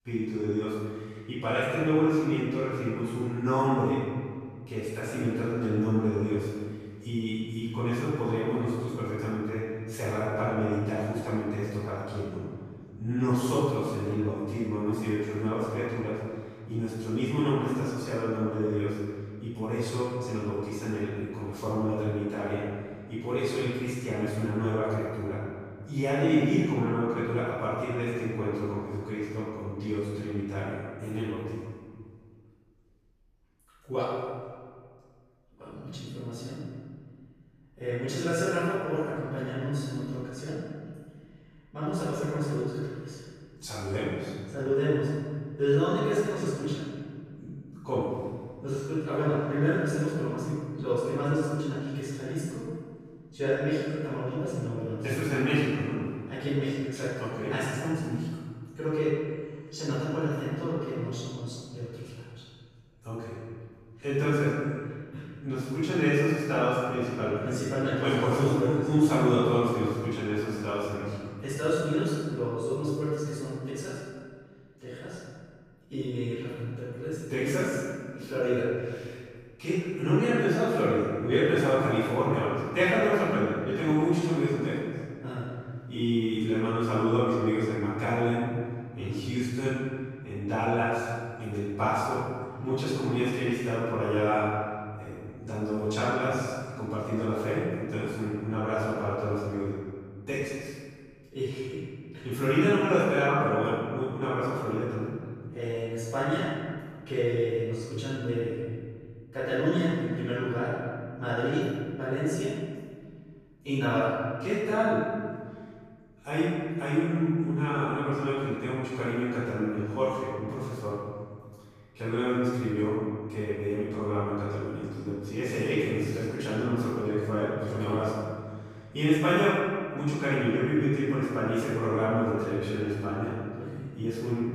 de Dios. Y para este nuevo nacimiento recibimos un nombre que está cimentado en el nombre de Dios. Y, y con eso podríamos nosotros perfectamente cerrar para meditar justamente esto cada quien, ¿no? Nosotros en el bautismo hemos sido hechos nuevas criaturas y nuestro mismo nombre está asociado al nombre de Dios y por eso se nos bautiza en el, con la fórmula trinitaria y por eso el cristiano es una nueva criatura y ha de vivir como una nueva criatura a partir de este encuentro con Jesucristo, con Dios trinitario en el bautismo. ¡Guau! Wow. ¡Guau! Wow, ¿Mucha información? Eh, muchas gracias Rafa por acompañarnos en otra ocasión. Vamos a pasar con los saludos, ¿qué te parece? Saludemos. Saludemos. ¿Desde dónde crees que nos escuchan? ¿Cómo? Nos escuch- ah, bueno, primero empecemos con lo más imp- los que más nos escuchan aquí, que es Jalisco, Ciudad de México, Tamaulipas y Nuevo León. Eso Som- es en México, ¿no? Aquí en México, exacto. Okay. Ah, es que estamos en México. Creo que se nota por el acento que no somos de otros lados. Ok. Entonces nos escuchan de esos estados principalmente. Principalmente. ¿los bueno pues un, más fuertes. Un, un saludo a todos los que nos escuchan de esos estados en México. Estados Unidos los dos más fuertes que son Texas, Texas y Rafa burles. Texas y, y Florida. Que no hubiera pensado Florida, hubiera pensado California o algo así. Texas no me sorprende, yo tengo muchos amigos en Texas Ajá. y les mando un saludo a mis amigos en McAllen, en Ajá. Houston, en Dallas, en El Paso. Muchas comunidades que he visitado por allá eh, dando charlas y compartiendo la fe. Entonces, un, un abrazo para todos los amigos de Texas. Sí. En Florida no me lo esperaba, pero bueno, muy, un abrazo a Florida también. En España, que nos escuchan de Cataluña en primer lugar, Madrid, Valencia y Navarra. ¿Qué tal? Hay, hay un, una, una persona que le tengo mucho cariño en Cataluña, Jorge, un profesor que alguna vez me escribió que veía mi programa en Cataluña. Entonces, si es él el que nos está escuchando, no me sorprendería que fuera él. Pues okay. un abrazo. Y en España, mucho cariño. Yo viví un tiempo en España, hice programas de televisión en España. Okay. Y es un,